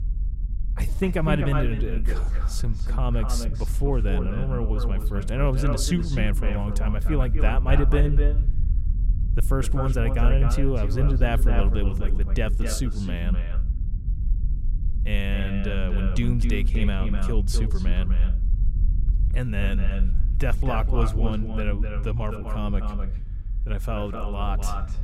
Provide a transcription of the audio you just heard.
i think i might have been into some comics before then i don't remember what was my first i know i was into superman for a long time i feel like that might have been the first ones that i got into i was into that for a little bit with like the death of superman and uh, when doomsday came out and killed superman and then deathlock was one that I, the marvel comic that i followed a lot